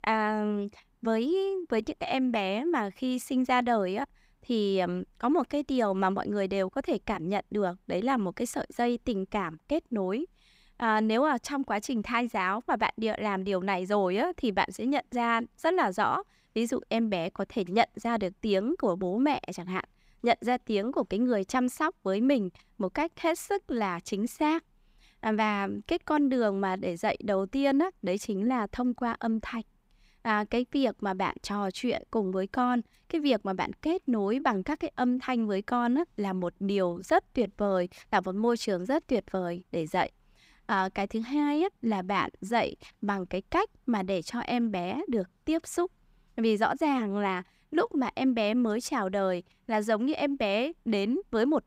À, với với những em bé mà khi sinh ra đời á, thì có một cái điều mà mọi người đều có thể cảm nhận được đấy là một cái sợi dây tình cảm kết nối à, nếu ở trong quá trình thai giáo mà bạn làm điều này rồi á, thì bạn sẽ nhận ra rất là rõ ví dụ em bé có thể nhận ra được tiếng của bố mẹ chẳng hạn nhận ra tiếng của cái người chăm sóc với mình một cách hết sức là chính xác à, và cái con đường mà để dạy đầu tiên á, đấy chính là thông qua âm thanh À, cái việc mà bạn trò chuyện cùng với con cái việc mà bạn kết nối bằng các cái âm thanh với con á, là một điều rất tuyệt vời là một môi trường rất tuyệt vời để dạy à, cái thứ hai á, là bạn dạy bằng cái cách mà để cho em bé được tiếp xúc vì rõ ràng là lúc mà em bé mới chào đời là giống như em bé đến với một